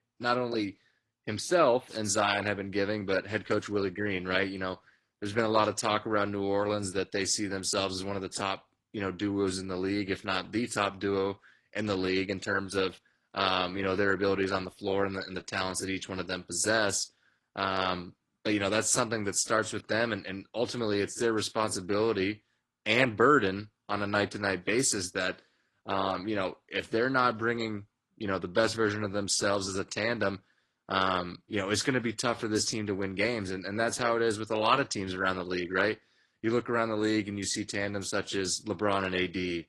not only himself and Zion have been giving but head coach Willie Green right you know there's been a lot of talk around new orleans that they see themselves as one of the top you know duos in the league if not the top duo in the league in terms of um, you know their abilities on the floor and the, and the talents that each one of them possess um, but you know that's something that starts with them and, and ultimately it's their responsibility and burden on a night to night basis that um, you know if they're not bringing you know the best version of themselves as a tandem um, you know, it's gonna to be tough for this team to win games and, and that's how it is with a lot of teams around the league, right? You look around the league and you see tandems such as LeBron and A D,